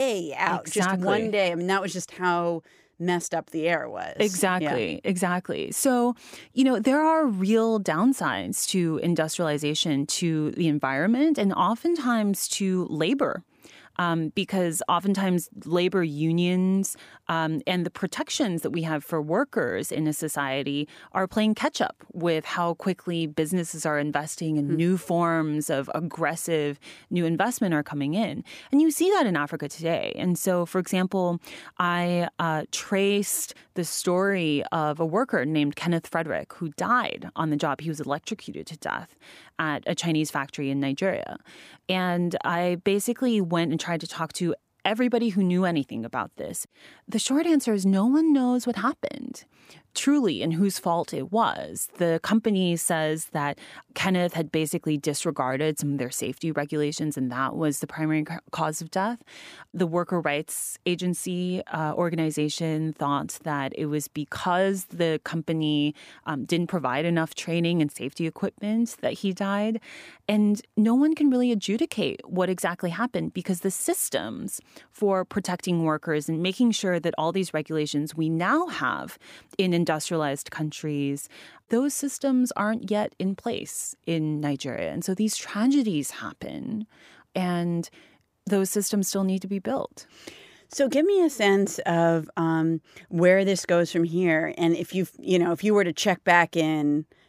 out, exactly. just one day. I mean, that was just how messed up the air was. Exactly, yeah. exactly. So, you know, there are real downsides to industrialization, to the environment, and oftentimes to labor. Um, because oftentimes labor unions um, and the protections that we have for workers in a society are playing catch up with how quickly businesses are investing and in mm-hmm. new forms of aggressive new investment are coming in. And you see that in Africa today. And so, for example, I uh, traced the story of a worker named Kenneth Frederick who died on the job. He was electrocuted to death at a Chinese factory in Nigeria. And I basically went and tried. Tried to talk to everybody who knew anything about this, the short answer is no one knows what happened. Truly, and whose fault it was. The company says that Kenneth had basically disregarded some of their safety regulations, and that was the primary cause of death. The Worker Rights Agency uh, organization thought that it was because the company um, didn't provide enough training and safety equipment that he died. And no one can really adjudicate what exactly happened because the systems for protecting workers and making sure that all these regulations we now have in Industrialized countries, those systems aren't yet in place in Nigeria. and so these tragedies happen, and those systems still need to be built. So give me a sense of um, where this goes from here. and if you you know if you were to check back in